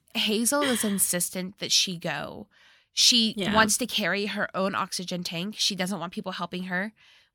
Hazel is insistent that she go. She yeah. wants to carry her own oxygen tank. She doesn't want people helping her,